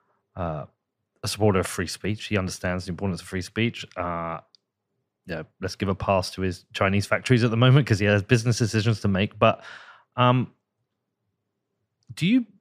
uh, a supporter of free speech. He understands the importance of free speech. Uh, yeah, Let's give a pass to his Chinese factories at the moment because he has business decisions to make. But um, do you?